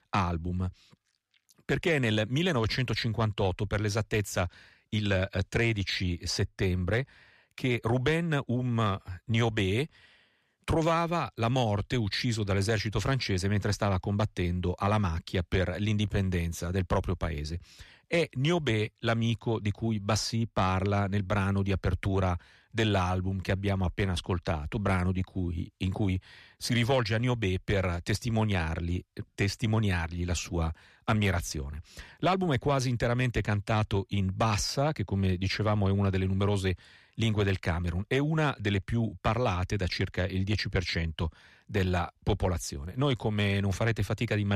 album? Perché è nel 1958, per l'esattezza il 13 settembre, che Ruben Um Niobe trovava la morte ucciso dall'esercito francese mentre stava combattendo alla macchia per l'indipendenza del proprio paese è Niobe l'amico di cui Bassi parla nel brano di apertura dell'album che abbiamo appena ascoltato, brano di cui, in cui si rivolge a Niobe per testimoniargli, testimoniargli la sua ammirazione l'album è quasi interamente cantato in bassa che come dicevamo è una delle numerose lingue del Camerun è una delle più parlate da circa il 10% della popolazione, noi come non farete fatica ad